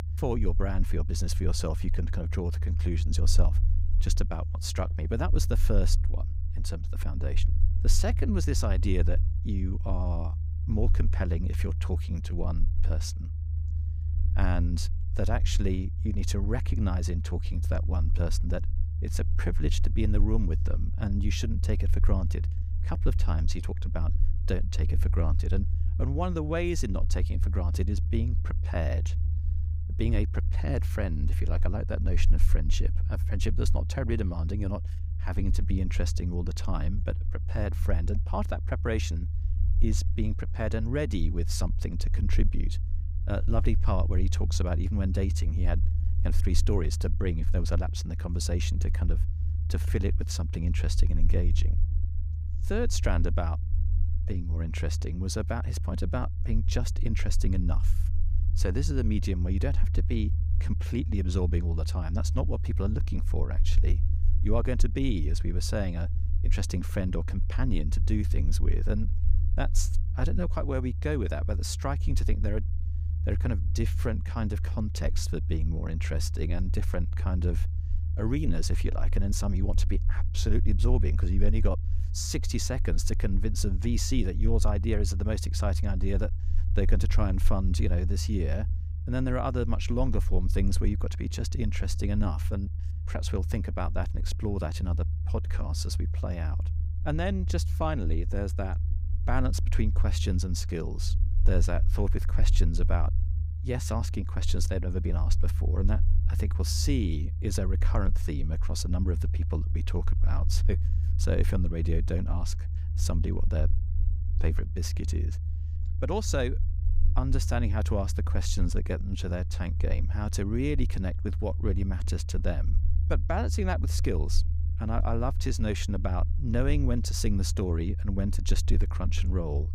for your brand, for your business, for yourself, you can kind of draw the conclusions yourself. Just about what struck me. But that was the first one in terms of the foundation. The second was this idea that you are more compelling if you're talking to one person and that actually you need to recognize in talking to that one person that it's a privilege to be in the room with them and you shouldn't take it for granted a couple of times he talked about don't take it for granted and and one of the ways in not taking it for granted is being prepared being a prepared friend if you like I like that notion of friendship a friendship that's not terribly demanding you're not having to be interesting all the time, but a prepared friend. And part of that preparation is being prepared and ready with something to contribute. A lovely part where he talks about even when dating, he had kind of three stories to bring if there was a lapse in the conversation to kind of to fill it with something interesting and engaging. Third strand about being more interesting was about his point about being just interesting enough. So this is a medium where you don't have to be completely absorbing all the time. That's not what people are looking for actually you are going to be as we were saying a interesting friend or companion to do things with and that's I don't know quite where we go with that but it's striking to think there are there are kind of different kind of contexts for being more interesting and different kind of arenas if you like and in some you want to be absolutely absorbing because you've only got 60 seconds to convince a VC that yours idea is the most exciting idea that they're going to try and fund you know this year and then there are other much longer form things where you've got to be just interesting enough and Perhaps we'll think about that and explore that in other podcasts as we play out. And then, just finally, there's that balance between questions and skills. There's that thought with questions about, yes, asking questions they've never been asked before. And that I think we'll see is a recurrent theme across a number of the people that we talk about. So, so if you're on the radio, don't ask somebody what their favorite biscuit is, but also understanding how to ask the questions that get them to their tank game, how to really connect with what really matters to them. But balancing that with skills, and I, I loved his notion about knowing when to sing the story and when to just do the crunch and roll.